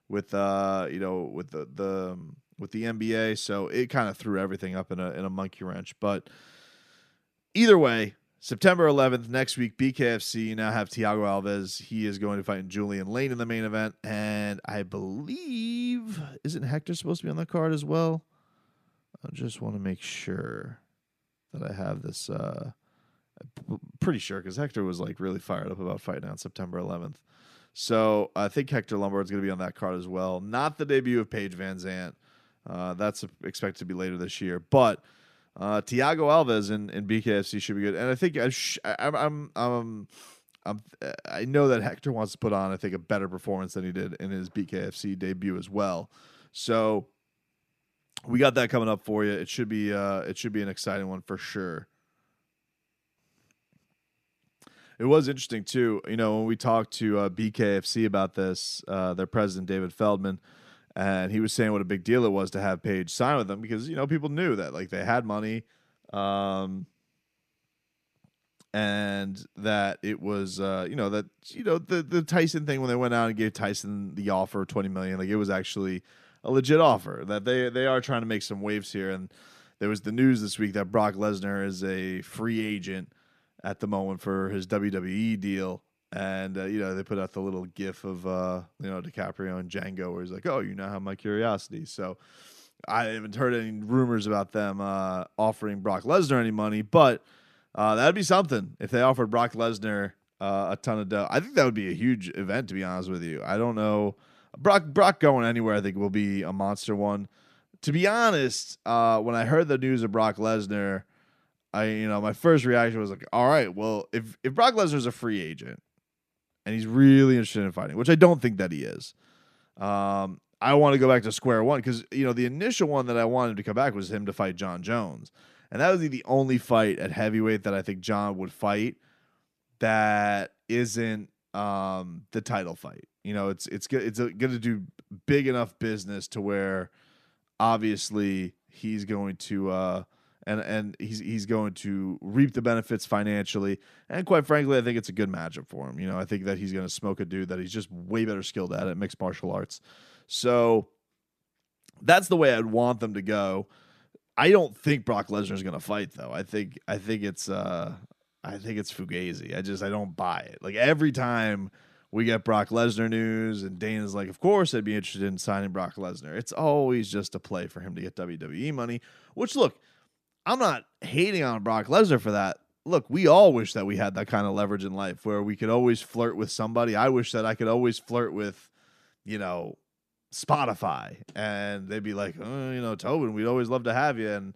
with uh you know with the the with the nba so it kind of threw everything up in a, in a monkey wrench but either way september 11th next week bkfc you now have Tiago alves he is going to fight in julian lane in the main event and i believe isn't hector supposed to be on the card as well i just want to make sure that i have this uh I'm pretty sure because hector was like really fired up about fighting on september 11th so i think hector lombard's going to be on that card as well not the debut of paige van zant uh, that's expected to be later this year, but uh, Tiago Alves in, in BKFC should be good. And I think I sh- I'm, I'm, I'm I'm I'm I know that Hector wants to put on I think a better performance than he did in his BKFC debut as well. So we got that coming up for you. It should be uh, it should be an exciting one for sure. It was interesting too, you know, when we talked to uh, BKFC about this. Uh, their president David Feldman and he was saying what a big deal it was to have paige sign with them because you know people knew that like they had money um and that it was uh you know that you know the, the tyson thing when they went out and gave tyson the offer of 20 million like it was actually a legit offer that they they are trying to make some waves here and there was the news this week that brock lesnar is a free agent at the moment for his wwe deal and, uh, you know, they put out the little gif of, uh, you know, DiCaprio and Django where he's like, oh, you know have my curiosity. So I haven't heard any rumors about them uh, offering Brock Lesnar any money, but uh, that'd be something if they offered Brock Lesnar uh, a ton of dough. I think that would be a huge event, to be honest with you. I don't know. Brock Brock going anywhere, I think, will be a monster one. To be honest, uh, when I heard the news of Brock Lesnar, I, you know, my first reaction was like, all right, well, if, if Brock Lesnar is a free agent. And he's really interested in fighting which i don't think that he is um, i want to go back to square one because you know the initial one that i wanted to come back was him to fight john jones and that was the only fight at heavyweight that i think john would fight that isn't um, the title fight you know it's it's it's gonna do big enough business to where obviously he's going to uh, and, and he's he's going to reap the benefits financially. And quite frankly, I think it's a good matchup for him. You know, I think that he's gonna smoke a dude that he's just way better skilled at it, mixed martial arts. So that's the way I'd want them to go. I don't think Brock Lesnar's gonna fight, though. I think I think it's uh, I think it's Fugazi. I just I don't buy it. Like every time we get Brock Lesnar news and Dana's like, Of course I'd be interested in signing Brock Lesnar, it's always just a play for him to get WWE money, which look i'm not hating on brock lesnar for that look we all wish that we had that kind of leverage in life where we could always flirt with somebody i wish that i could always flirt with you know spotify and they'd be like oh, you know tobin we'd always love to have you and